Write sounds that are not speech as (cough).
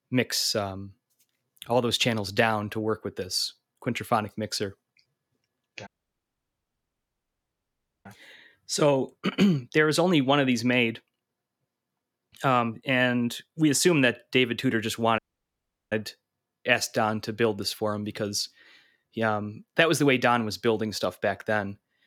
mix um all those channels down to work with this quintraphonic mixer. Yeah. So (clears throat) there is only one of these made. Um, and we assume that David Tudor just wanted asked Don to build this for him because um, that was the way don was building stuff back then